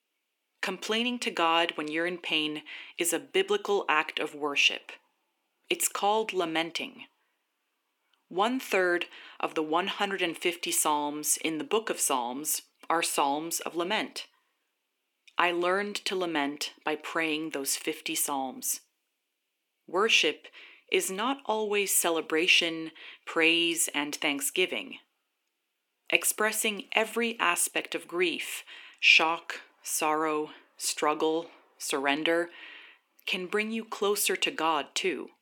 complaining to god when you're in pain is a biblical act of worship it's called lamenting one third of the 150 psalms in the book of psalms are psalms of lament i learned to lament by praying those 50 psalms worship. Is not always celebration, praise, and thanksgiving. Expressing every aspect of grief, shock, sorrow, struggle, surrender, can bring you closer to God, too.